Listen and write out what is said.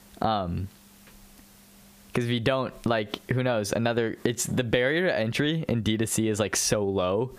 um because if you don't like who knows another it's the barrier to entry in d2c is like so low